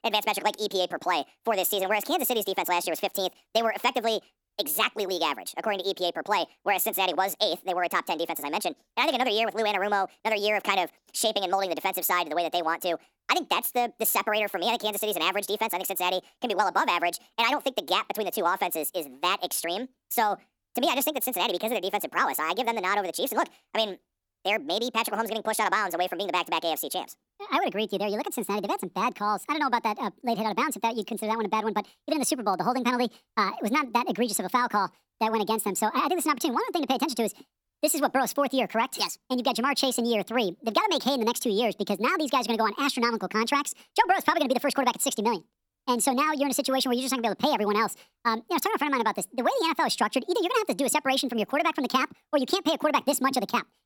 advanced metric like EPA per play for this season, whereas Kansas City's defense last year was 15th. They were effectively exactly league average, according to EPA per play, whereas Cincinnati was eighth. They were a top 10 defense, as I mentioned. And I think another year with Lou Anarumo, another year of kind of shaping and molding the defensive side the way that they want to, I think that's the, the separator for me. I think Kansas City's an average defense. I think Cincinnati can be well above average. And I don't think the gap between the two offenses is that extreme. So. To me, I just think that Cincinnati, because of their defensive prowess, I give them the nod over the Chiefs. And look, I mean, there maybe Patrick Mahomes getting pushed out of bounds, away from being the back-to-back AFC champs. I would agree with you there. You look at Cincinnati; they've had some bad calls. I don't know about that uh, late hit out of bounds. If that you'd consider that one a bad one, but even in the Super Bowl, the holding penalty uh, it was not that egregious of a foul call that went against them. So I, I think this is an opportunity. One other thing to pay attention to is this is what Burrow's fourth year, correct? Yes. And you've got Jamar Chase in year three. They've got to make hay in the next two years because now these guys are going to go on astronomical contracts. Joe Burrow is probably going to be the first quarterback at sixty million, and so now you're in a situation where you're just not going to be able to pay everyone else. Um, you know, I was talking to a friend of mine about this. The way the NFL is structured, either you're going to have to do a separation from your quarterback from the cap, or you can't pay a quarterback this much of the cap.